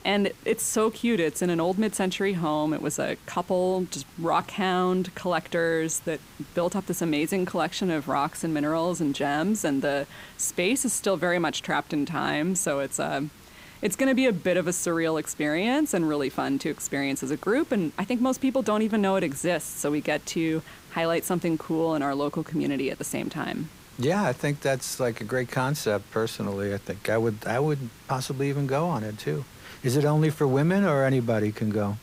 And it's so cute. It's in an old mid-century home. It was a couple just rock hound collectors that built up this amazing collection of rocks and minerals and gems, and the space is still very much trapped in time, so it's a uh, it's going to be a bit of a surreal experience and really fun to experience as a group and I think most people don't even know it exists so we get to highlight something cool in our local community at the same time. Yeah, I think that's like a great concept. Personally, I think I would I would possibly even go on it too. Is it only for women or anybody can go?